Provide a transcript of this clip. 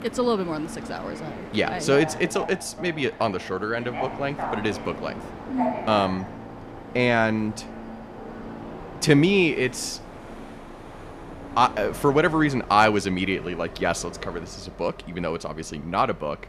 It's a little bit more than the six hours. I yeah. I, so it's I it's it's, a, it's maybe on the shorter end of book length, but it is book length. Mm-hmm. Um, and to me, it's, I for whatever reason, I was immediately like, yes, let's cover this as a book, even though it's obviously not a book,